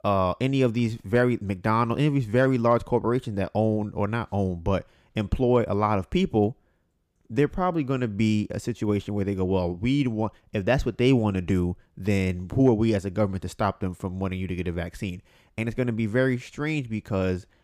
uh, any of these very McDonald, any of these very large corporations that own or not own but employ a lot of people, they're probably going to be a situation where they go, "Well, we want if that's what they want to do, then who are we as a government to stop them from wanting you to get a vaccine?" And it's going to be very strange because